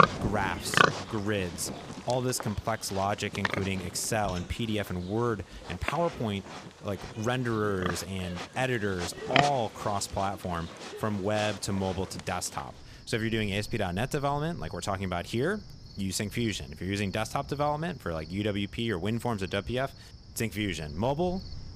graphs grids all this complex logic including excel and pdf and word and powerpoint like renderers and editors, all cross platform from web to mobile to desktop. So, if you're doing ASP.NET development, like we're talking about here, use SyncFusion. If you're using desktop development for like UWP or WinForms or WPF, SyncFusion. Mobile,